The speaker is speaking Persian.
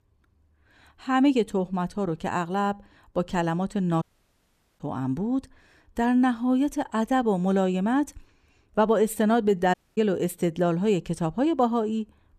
همه ی تهمت ها رو که اغلب با کلمات ناشایستی توان بود در نهایت ادب و ملایمت و با استناد به دلایل و استدلال های کتاب های